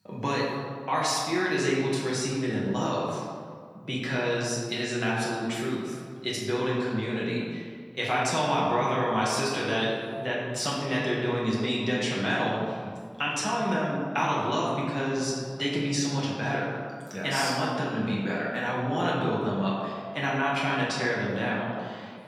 But our spirit is able to receive it in love because it is an absolute truth. It's building community. If I tell my brother or my sister that that something that they're doing is being detrimental, mm. I'm telling them out of love because they can be so much better. And I want them to be better and I want to build them up and I'm not trying to tear them down.